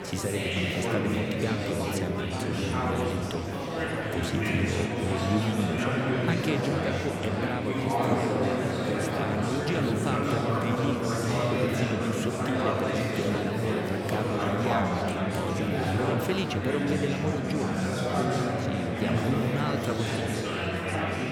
si sarebbe manifestata in molti campi e non sempre, insomma, come un elemento positivo e luminoso. Anche Jonathan Coe è bravo a gestire questa analogia, lo fa altre volte nel libro in modo persino più sottile, per esempio nell'amore tra Carlo e Diana, che poi sarà un amore infelice, però vede l'amore giovane, così lo chiama, quindi un'altra possibile